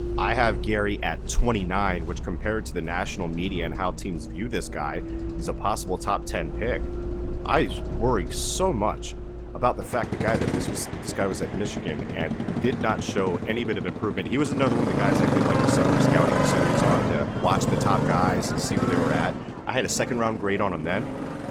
I have Gary at 29, which compared to the national media and how teams view this guy is a possible top 10 pick. I worry so much. About the fact the guy that this was this guy was at Michigan and did not show any bit of improvement. He was another one of the guys I did like a summer scouting series on to watch the top guys and see where they were at. I had a second round grade on him then.